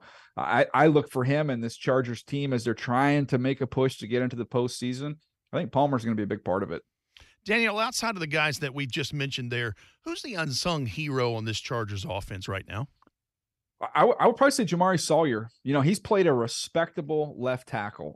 I, I look for him and this Chargers team as they're trying to make a push to get into the postseason. I think Palmer's going to be a big part of it. Daniel, outside of the guys that we just mentioned there, who's the unsung hero on this Chargers offense right now? I, I would probably say Jamari Sawyer. You know, he's played a respectable left tackle